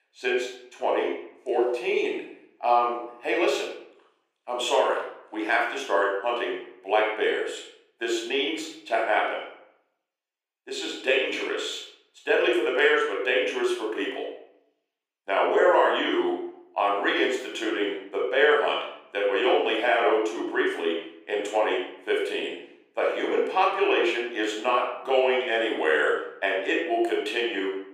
since 2014. Um, hey, listen, I'm sorry. We have to start hunting black bears. This needs to happen. This is dangerous. It's deadly for the bears, but dangerous for people. Now, where are you? On reinstituting the bear hunt that we only had O2 briefly in twenty fifteen. The human population is not going anywhere and it will continue